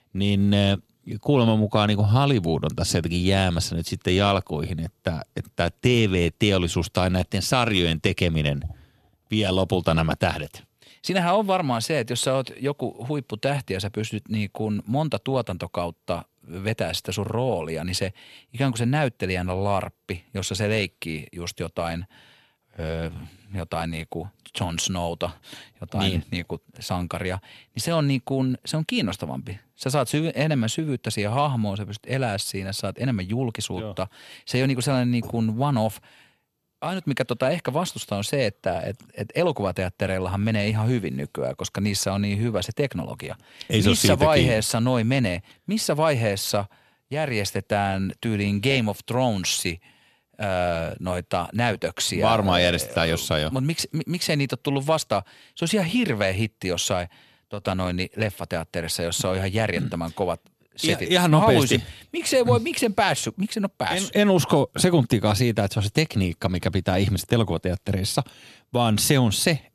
niin kuulemma mukaan niin Hollywood on tässä jotenkin jäämässä nyt sitten jalkoihin, että tämä TV-teollisuus tai näiden sarjojen tekeminen vie lopulta nämä tähdet. Siinähän on varmaan se, että jos sä oot joku huipputähti ja sä pystyt niin kuin monta tuotantokautta vetämään sitä sun roolia, niin se ikään kuin se näyttelijän larppi, jossa se leikkii just jotain, ö, jotain niin kuin John Snowta, jotain niin. Niin kuin sankaria, niin, se on, niin kuin, se on kiinnostavampi. Sä saat enemmän syvyyttä siihen hahmoon, sä pystyt elää siinä, sä saat enemmän julkisuutta. Joo. Se ei ole niin kuin sellainen niin kuin one-off – Ainut, mikä tuota ehkä vastustaa on se, että et, et elokuvateattereillahan menee ihan hyvin nykyään, koska niissä on niin hyvä se teknologia. Ei Missä ole vaiheessa noi menee? Missä vaiheessa järjestetään tyyliin Game of Thrones-näytöksiä? Öö, Varmaan järjestetään jossain jo. Miksi miksei m- miks niitä ole tullut vastaan? Se olisi ihan hirveä hitti jossain tota noin, niin leffateatterissa, jossa on ihan järjettömän kovat... Setit. Ihan nopeasti. Miksi en voi, päässyt, miksi en ole En, usko siitä, että se on se tekniikka, mikä pitää ihmiset elokuvateatterissa, vaan se on se,